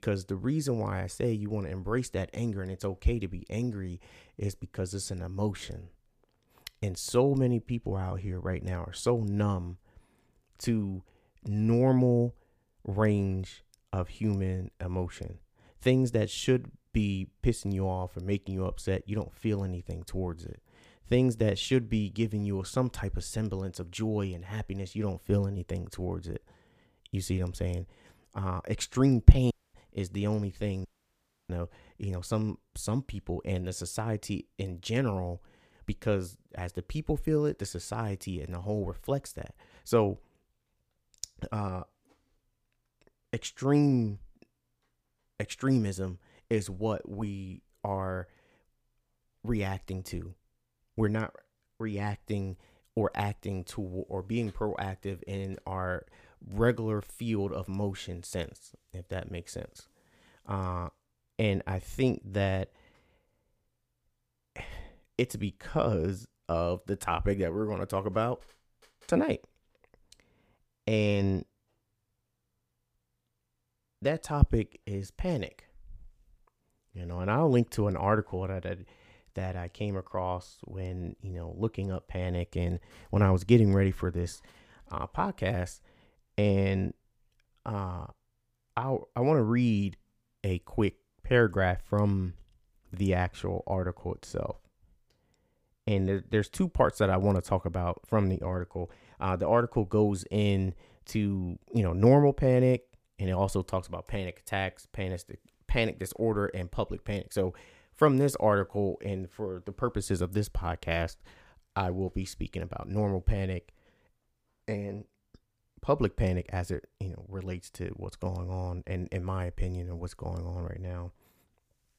the reason why I say you want to embrace that anger and it's OK to be angry is because it's an emotion and so many people out here right now are so numb to normal range of human emotion things that should be pissing you off or making you upset you don't feel anything towards it things that should be giving you a, some type of semblance of joy and happiness you don't feel anything towards it you see what i'm saying uh, extreme pain is the only thing kind of you know some some people and the society in general because as the people feel it the society and the whole reflects that so uh extreme extremism is what we are reacting to we're not reacting or acting to or being proactive in our regular field of motion sense if that makes sense uh and i think that it's because of the topic that we're going to talk about tonight and that topic is panic you know and i'll link to an article that i, that I came across when you know looking up panic and when i was getting ready for this uh, podcast and uh, I, I want to read a quick paragraph from the actual article itself and there's two parts that I want to talk about from the article. Uh, the article goes into you know normal panic, and it also talks about panic attacks, panic panic disorder, and public panic. So, from this article, and for the purposes of this podcast, I will be speaking about normal panic and public panic as it you know relates to what's going on, and in my opinion, and what's going on right now.